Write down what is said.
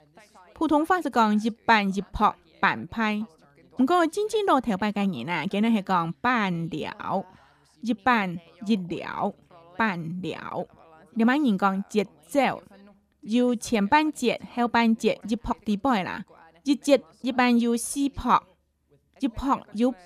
，普通话是讲一般一拍半拍。唔过真正落头会解嘢呐，今日系讲半了，一般一了，半了。另外阮讲节奏，有前半节、后半节一拍底摆啦。一节一般有四拍，一拍有